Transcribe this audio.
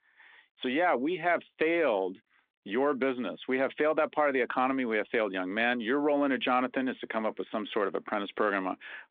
So, yeah, we have failed. Your business. We have failed that part of the economy, we have failed young men. Your role in a Jonathan is to come up with some sort of apprentice program